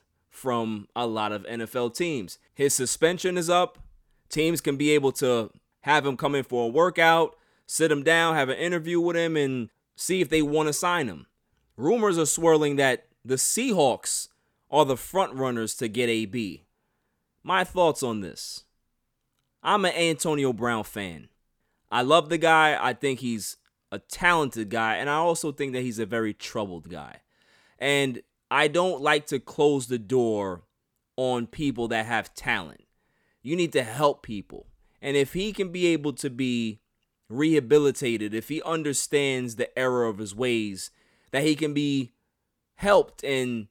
from a lot of NFL teams. His suspension is up. Teams can be able to have him come in for a workout, sit him down, have an interview with him, and see if they want to sign him. Rumors are swirling that the Seahawks are the front runners to get AB. My thoughts on this. I'm an Antonio Brown fan. I love the guy. I think he's a talented guy. And I also think that he's a very troubled guy. And I don't like to close the door on people that have talent. You need to help people. And if he can be able to be rehabilitated, if he understands the error of his ways, that he can be helped and